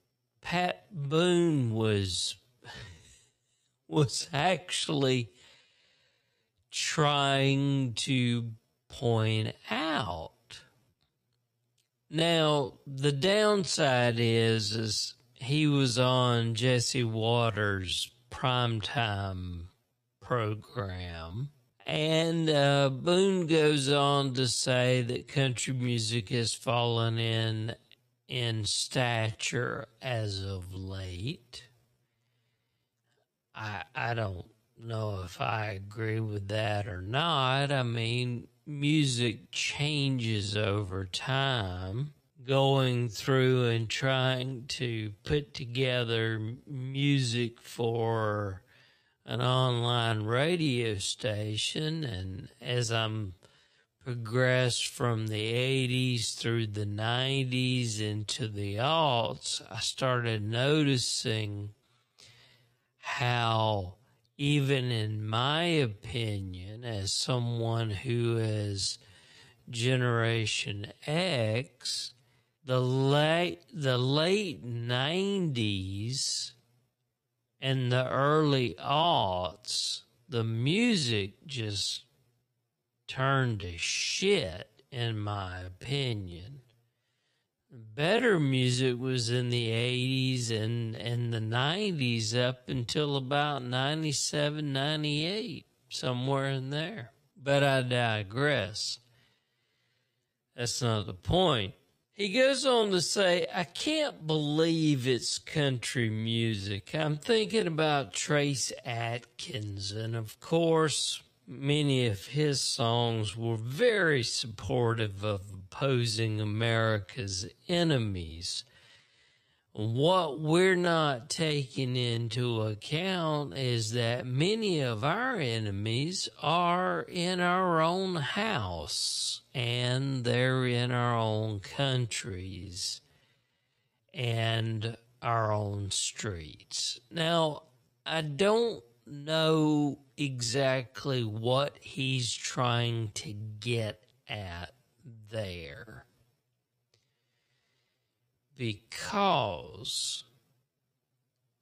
pat boone was was actually trying to point out now the downside is is he was on Jesse Waters' primetime program, and uh, Boone goes on to say that country music has fallen in in stature as of late. I, I don't know if I agree with that or not. I mean, music changes over time. Going through and trying to put together music for an online radio station, and as I'm progressed from the '80s through the '90s into the '00s, I started noticing how. Even in my opinion, as someone who is Generation X, the late, the late 90s and the early aughts, the music just turned to shit, in my opinion. Better music was in the 80s and, and the 90s up until about 97, 98, somewhere in there. But I digress. That's not the point. He goes on to say, I can't believe it's country music. I'm thinking about Trace Atkins. And of course, many of his songs were very supportive of opposing America's enemies. What we're not taking into account is that many of our enemies are in our own house and they're in our own countries and our own streets. Now, I don't know exactly what he's trying to get at there because